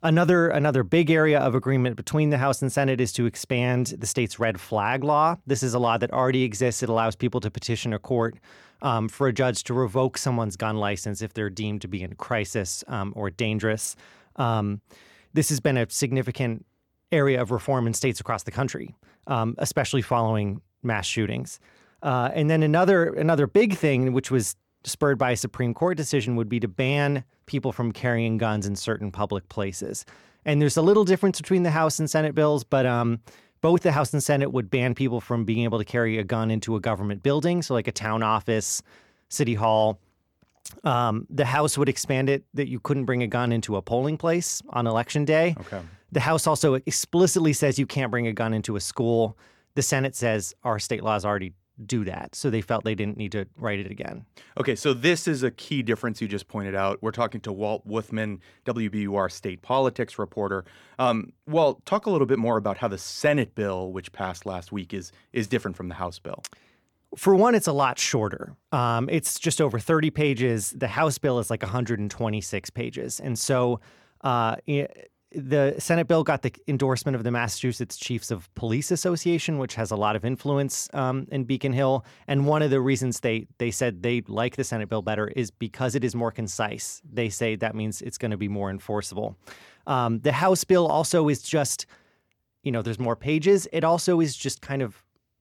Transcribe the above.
another another big area of agreement between the House and Senate is to expand the state's red flag law this is a law that already exists it allows people to petition a court um, for a judge to revoke someone's gun license if they're deemed to be in crisis um, or dangerous um, this has been a significant. Area of reform in states across the country, um, especially following mass shootings, uh, and then another another big thing, which was spurred by a Supreme Court decision, would be to ban people from carrying guns in certain public places. And there's a little difference between the House and Senate bills, but um, both the House and Senate would ban people from being able to carry a gun into a government building, so like a town office, city hall. Um, the House would expand it that you couldn't bring a gun into a polling place on election day. Okay the house also explicitly says you can't bring a gun into a school the senate says our state laws already do that so they felt they didn't need to write it again okay so this is a key difference you just pointed out we're talking to walt wuthman wbur state politics reporter um, well talk a little bit more about how the senate bill which passed last week is is different from the house bill for one it's a lot shorter um, it's just over 30 pages the house bill is like 126 pages and so uh, it, the Senate bill got the endorsement of the Massachusetts Chiefs of Police Association, which has a lot of influence um, in Beacon Hill. And one of the reasons they they said they like the Senate bill better is because it is more concise. They say that means it's going to be more enforceable. Um, the House bill also is just, you know, there's more pages. It also is just kind of